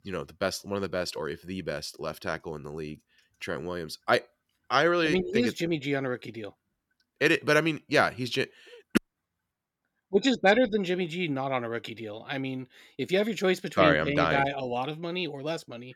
you know the best one of the best or if the best left tackle in the league Trent Williams. I I really I mean, think it's Jimmy G on a rookie deal. It but I mean yeah he's. Which is better than Jimmy G not on a rookie deal. I mean, if you have your choice between Sorry, paying a guy a lot of money or less money,